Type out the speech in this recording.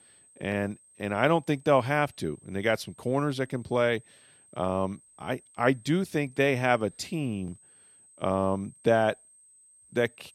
and and I don't think they'll have to. And they got some corners that can play. Um, I I do think they have a team um, that that